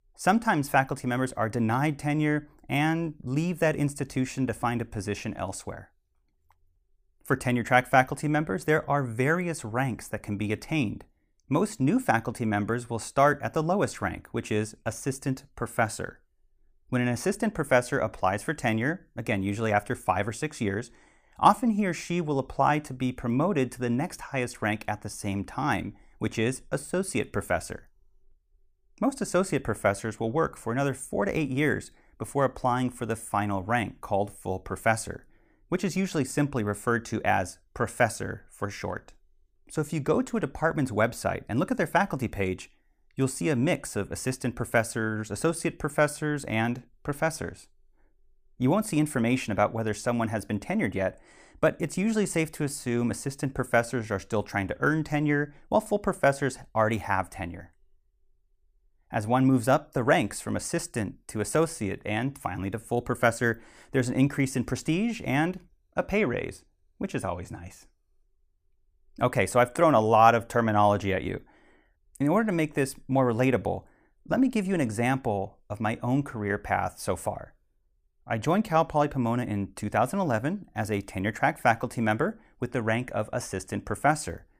Sometimes faculty members are denied tenure and leave that institution to find a position elsewhere. For tenure track faculty members, there are various ranks that can be attained. Most new faculty members will start at the lowest rank, which is assistant professor. When an assistant professor applies for tenure, again, usually after five or six years, often he or she will apply to be promoted to the next highest rank at the same time, which is associate professor. Most associate professors will work for another four to eight years before applying for the final rank called full professor, which is usually simply referred to as professor for short. So, if you go to a department's website and look at their faculty page, you'll see a mix of assistant professors, associate professors, and professors. You won't see information about whether someone has been tenured yet, but it's usually safe to assume assistant professors are still trying to earn tenure while full professors already have tenure. As one moves up the ranks from assistant to associate and finally to full professor, there's an increase in prestige and a pay raise, which is always nice. Okay, so I've thrown a lot of terminology at you. In order to make this more relatable, let me give you an example of my own career path so far. I joined Cal Poly Pomona in 2011 as a tenure track faculty member with the rank of assistant professor,